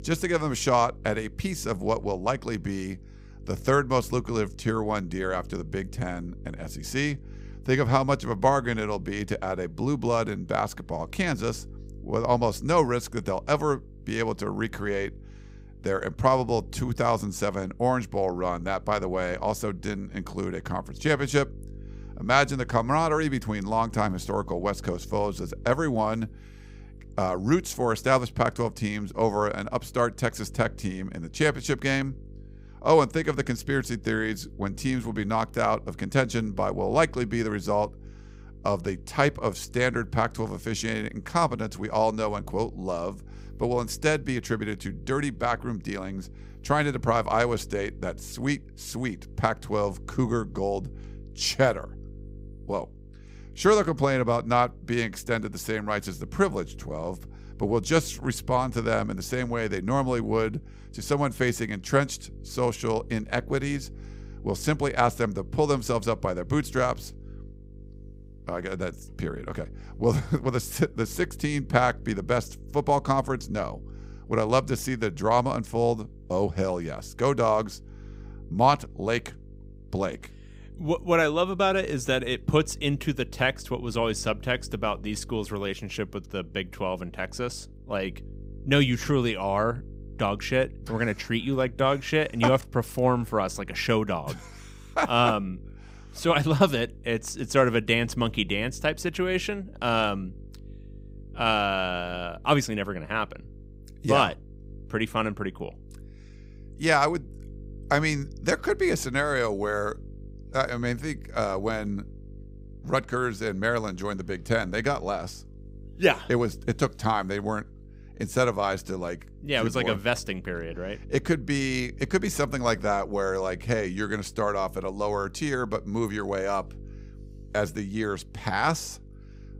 just to give them a shot at a piece of what will likely be. The third most lucrative tier one deer after the Big Ten and SEC. Think of how much of a bargain it'll be to add a blue blood in basketball, Kansas, with almost no risk that they'll ever be able to recreate their improbable 2007 Orange Bowl run, that, by the way, also didn't include a conference championship. Imagine the camaraderie between longtime historical West Coast foes as everyone uh, roots for established Pac 12 teams over an upstart Texas Tech team in the championship game oh and think of the conspiracy theories when teams will be knocked out of contention by what will likely be the result of the type of standard pac 12 officiating incompetence we all know and quote love but will instead be attributed to dirty backroom dealings trying to deprive iowa state that sweet sweet pac 12 cougar gold cheddar well sure they'll complain about not being extended the same rights as the privileged 12 but we'll just respond to them in the same way they normally would to someone facing entrenched social inequities, will simply ask them to pull themselves up by their bootstraps? Oh, I That's period. Okay. Will, will the, the 16 pack be the best football conference? No. Would I love to see the drama unfold? Oh, hell yes. Go, dogs. Mont Lake Blake. What, what I love about it is that it puts into the text what was always subtext about these schools' relationship with the Big 12 in Texas. Like, no, you truly are dog shit we're gonna treat you like dog shit and you have to perform for us like a show dog um so i love it it's it's sort of a dance monkey dance type situation um uh obviously never gonna happen yeah. but pretty fun and pretty cool yeah i would i mean there could be a scenario where i mean i think uh when rutgers and maryland joined the big 10 they got less yeah it was it took time they weren't Incentivized to like, yeah. It report. was like a vesting period, right? It could be, it could be something like that, where like, hey, you're gonna start off at a lower tier, but move your way up as the years pass.